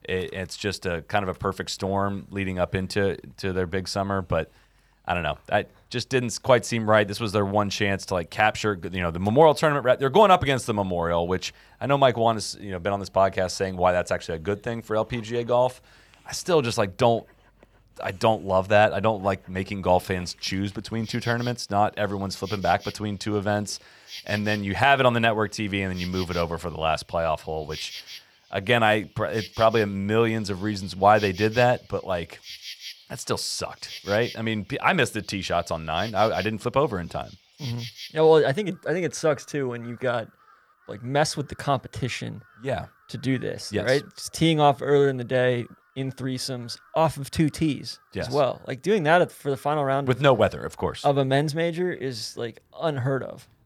It, it's just a kind of a perfect storm leading up into to their big summer. But I don't know. I just didn't quite seem right. This was their one chance to like capture you know the Memorial Tournament. They're going up against the Memorial, which I know Mike Wan has you know been on this podcast saying why that's actually a good thing for LPGA golf. I still just like don't. I don't love that. I don't like making golf fans choose between two tournaments. Not everyone's flipping back between two events, and then you have it on the network TV, and then you move it over for the last playoff hole. Which, again, I it probably a millions of reasons why they did that, but like that still sucked, right? I mean, I missed the tee shots on nine. I, I didn't flip over in time. Mm-hmm. Yeah, well, I think it, I think it sucks too when you got like mess with the competition. Yeah, to do this, yes. right? Just teeing off earlier in the day. In threesomes, off of two tees, as well, like doing that for the final round with of, no weather, of course, of a men's major is like unheard of.